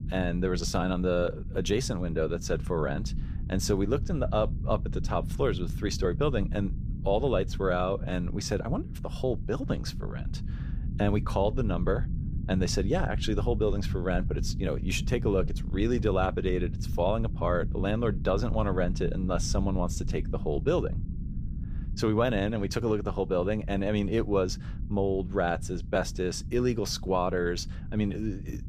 and there was a sign on the adjacent window that said for rent and so we looked in the up up at the top floors of a three story building and all the lights were out and we said i wonder if the whole buildings for rent and we called the number and they said yeah actually the whole building's for rent but it's you know you should take a look it's really dilapidated it's falling apart the landlord doesn't want to rent it unless someone wants to take the whole building so we went in and we took a look at the whole building and i mean it was mold rats asbestos illegal squatters i mean